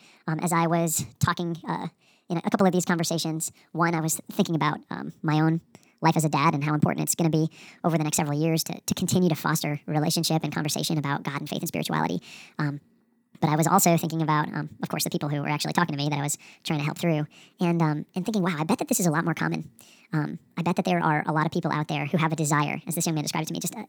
Um, as I was talking uh, in a couple of these conversations, one I was thinking about um, my own life as a dad and how important it's going to be over the next several years to, to continue to foster relationship and conversation about god and faith and spirituality um, but i was also thinking about um, of course the people who were actually talking to me that i was trying to help through and um, and thinking wow i bet that this is a lot more common um, i bet that there are a lot of people out there who have a desire as this young man described to me just a,